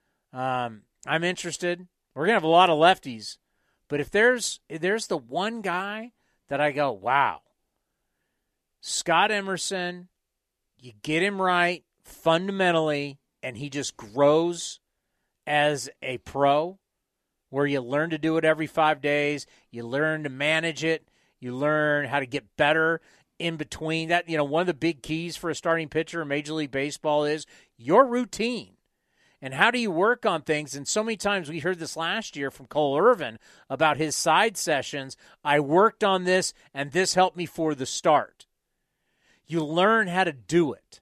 Um, I'm interested. We're going to have a lot of lefties. But if there's if there's the one guy that I go, "Wow. Scott Emerson, you get him right fundamentally and he just grows as a pro where you learn to do it every 5 days, you learn to manage it, you learn how to get better in between that. You know, one of the big keys for a starting pitcher in major league baseball is your routine. And how do you work on things? And so many times we heard this last year from Cole Irvin about his side sessions. I worked on this and this helped me for the start. You learn how to do it,